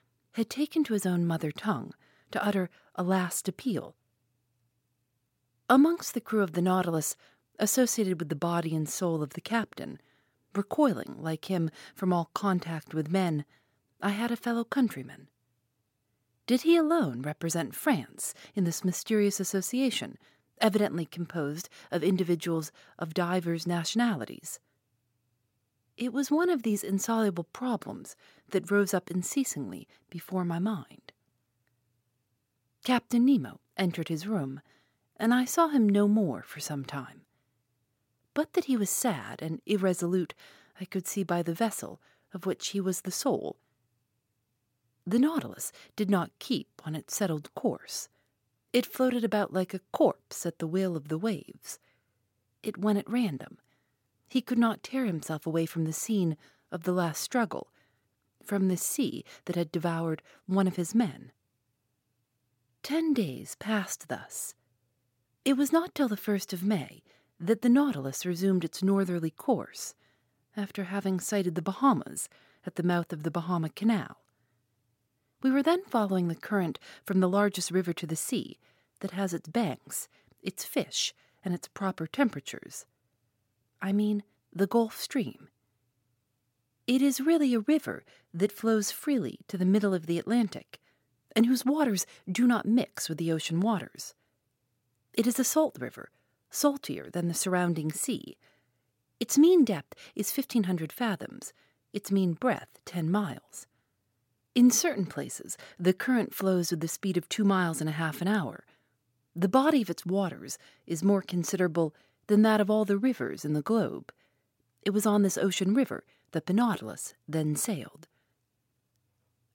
had taken to his own mother tongue to utter a last appeal. Amongst the crew of the Nautilus, associated with the body and soul of the captain, recoiling, like him, from all contact with men, I had a fellow countryman. Did he alone represent France in this mysterious association, evidently composed of individuals of divers nationalities? It was one of these insoluble problems that rose up unceasingly before my mind. Captain Nemo entered his room, and I saw him no more for some time. But that he was sad and irresolute I could see by the vessel, of which he was the soul. The Nautilus did not keep on its settled course. It floated about like a corpse at the will of the waves. It went at random. He could not tear himself away from the scene of the last struggle, from the sea that had devoured one of his men. Ten days passed thus. It was not till the first of May that the Nautilus resumed its northerly course, after having sighted the Bahamas at the mouth of the Bahama Canal. We were then following the current from the largest river to the sea that has its banks, its fish, and its proper temperatures. I mean the Gulf Stream. It is really a river that flows freely to the middle of the Atlantic and whose waters do not mix with the ocean waters. It is a salt river, saltier than the surrounding sea. Its mean depth is 1500 fathoms, its mean breadth 10 miles. In certain places, the current flows with the speed of two miles and a half an hour. The body of its waters is more considerable than that of all the rivers in the globe. It was on this ocean river that the Nautilus then sailed.